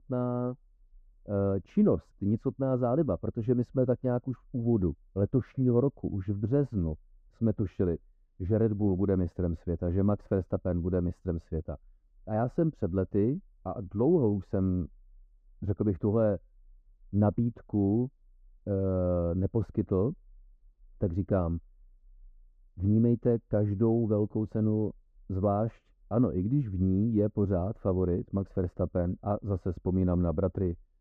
Činnost, nicotná záliba, protože my jsme tak nějak už v úvodu letošního roku, už v březnu, jsme tušili, že Red Bull bude mistrem světa, že Max Verstappen bude mistrem světa. A já jsem před lety a dlouhou jsem, řekl bych, tuhle nabídku e, neposkytl, tak říkám: Vnímejte každou velkou cenu zvlášť, ano, i když v ní je pořád favorit Max Verstappen, a zase vzpomínám na bratry.